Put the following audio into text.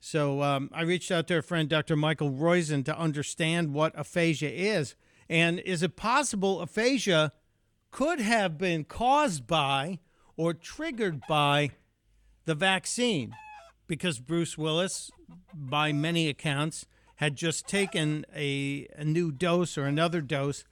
So um, I reached out to our friend, Dr. Michael Royzen, to understand what aphasia is. And is it possible aphasia? could have been caused by or triggered by the vaccine because bruce willis by many accounts had just taken a, a new dose or another dose